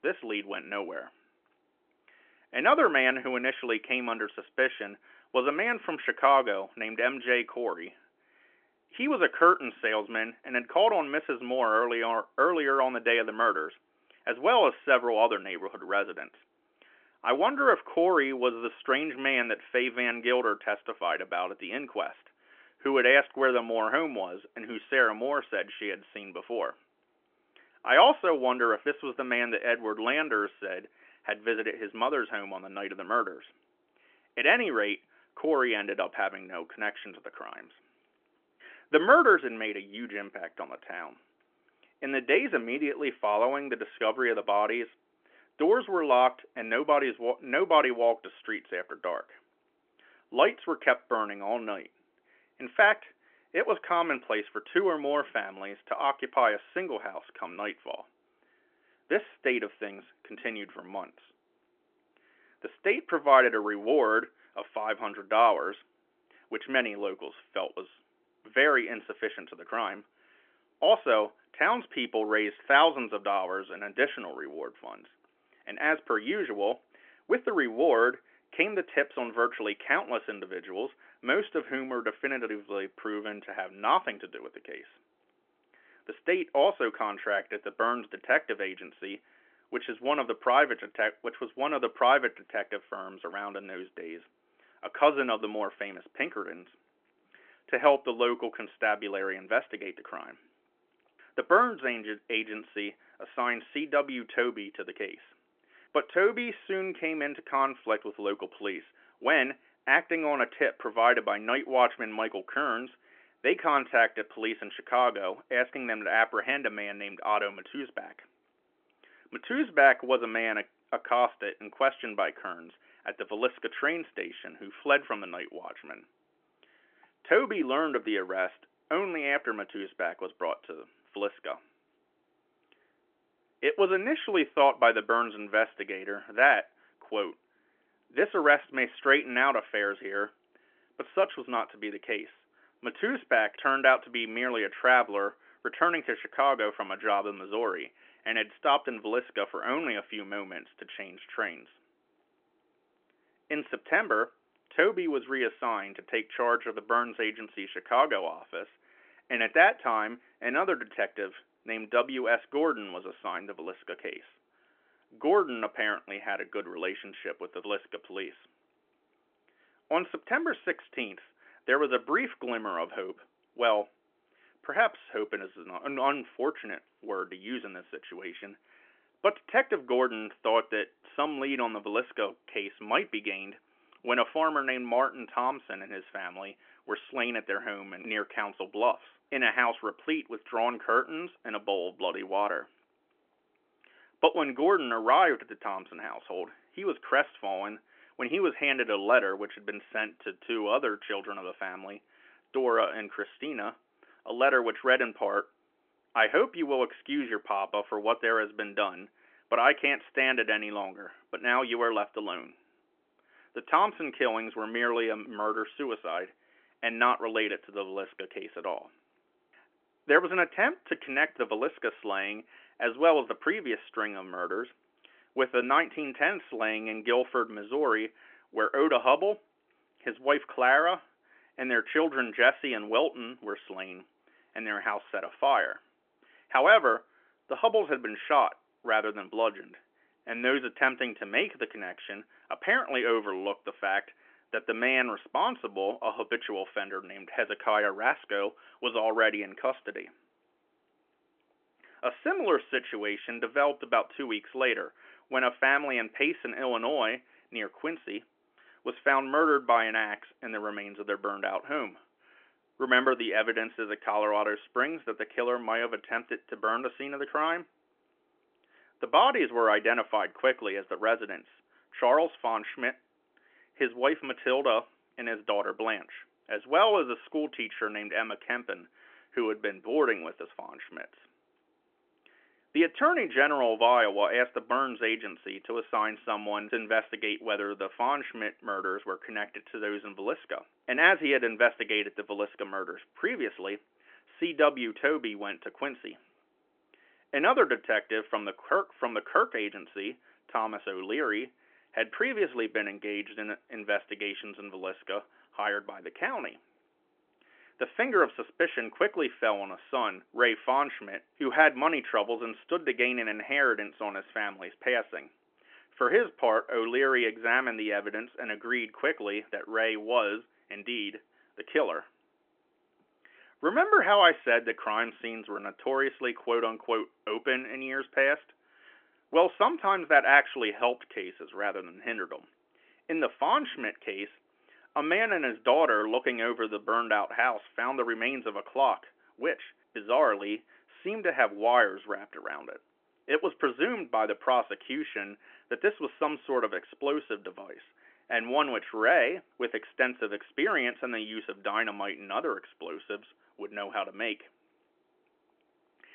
this lead went nowhere. Another man who initially came under suspicion was a man from Chicago named M.J. Corey. He was a curtain salesman and had called on Mrs. Moore earlier on the day of the murders, as well as several other neighborhood residents. I wonder if Corey was the strange man that Faye Van Gilder testified about at the inquest, who had asked where the Moore home was, and who Sarah Moore said she had seen before. I also wonder if this was the man that Edward Landers said. Had visited his mother's home on the night of the murders. At any rate, Corey ended up having no connection to the crimes. The murders had made a huge impact on the town. In the days immediately following the discovery of the bodies, doors were locked and nobody's wa- nobody walked the streets after dark. Lights were kept burning all night. In fact, it was commonplace for two or more families to occupy a single house come nightfall. This state of things continued for months. The state provided a reward of $500, which many locals felt was very insufficient to the crime. Also, townspeople raised thousands of dollars in additional reward funds. And as per usual, with the reward came the tips on virtually countless individuals, most of whom were definitively proven to have nothing to do with the case. The state also contracted the Burns Detective Agency, which, is one of the private detec- which was one of the private detective firms around in those days, a cousin of the more famous Pinkertons, to help the local constabulary investigate the crime. The Burns a- Agency assigned C.W. Toby to the case. But Toby soon came into conflict with local police when, acting on a tip provided by night watchman Michael Kearns, they contacted police in Chicago, asking them to apprehend a man named Otto Matuzbek. Matuzbek was a man accosted and questioned by Kearns at the Veliska train station, who fled from the night watchman. Toby learned of the arrest only after Matuzbek was brought to Veliska. It was initially thought by the Burns investigator that quote, this arrest may straighten out affairs here, but such was not to be the case. Matuspak turned out to be merely a traveler returning to Chicago from a job in Missouri and had stopped in Velisca for only a few moments to change trains. In September, Toby was reassigned to take charge of the Burns Agency Chicago office, and at that time, another detective named W.S. Gordon was assigned the Velisca case. Gordon apparently had a good relationship with the Velisca police. On September 16th, there was a brief glimmer of hope. Well, perhaps hope is an unfortunate word to use in this situation, but Detective Gordon thought that some lead on the Velisco case might be gained when a farmer named Martin Thompson and his family were slain at their home in near Council Bluffs, in a house replete with drawn curtains and a bowl of bloody water. But when Gordon arrived at the Thompson household, he was crestfallen when he was handed a letter which had been sent to two other children of the family, Dora and Christina. A letter which read in part, I hope you will excuse your papa for what there has been done, but I can't stand it any longer. But now you are left alone. The Thompson killings were merely a murder suicide and not related to the Vallisca case at all. There was an attempt to connect the Vallisca slaying as well as the previous string of murders. With the 1910 slaying in Guilford, Missouri, where Oda Hubble, his wife Clara, and their children Jesse and Wilton were slain and their house set afire. However, the Hubbles had been shot rather than bludgeoned, and those attempting to make the connection apparently overlooked the fact that the man responsible, a habitual offender named Hezekiah Rasco, was already in custody. A similar situation developed about two weeks later, when a family in Payson, Illinois, near Quincy, was found murdered by an axe in the remains of their burned out home. Remember the evidences at Colorado Springs that the killer might have attempted to burn the scene of the crime? The bodies were identified quickly as the residents, Charles Von Schmidt, his wife Matilda, and his daughter Blanche, as well as a schoolteacher named Emma Kempen, who had been boarding with the Von Schmidts. The Attorney General of Iowa asked the Burns agency to assign someone to investigate whether the Von murders were connected to those in Villisca, and as he had investigated the Villisca murders previously, CW Toby went to Quincy. Another detective from the Kirk from the Kirk agency, Thomas O'Leary, had previously been engaged in investigations in Villisca hired by the county. The finger of suspicion quickly fell on a son, Ray Fonschmidt, who had money troubles and stood to gain an inheritance on his family's passing. For his part, O'Leary examined the evidence and agreed quickly that Ray was, indeed, the killer. Remember how I said that crime scenes were notoriously quote unquote open in years past? Well, sometimes that actually helped cases rather than hindered them. In the Fonschmidt case, a man and his daughter looking over the burned-out house found the remains of a clock which bizarrely seemed to have wires wrapped around it. It was presumed by the prosecution that this was some sort of explosive device and one which Ray, with extensive experience in the use of dynamite and other explosives, would know how to make.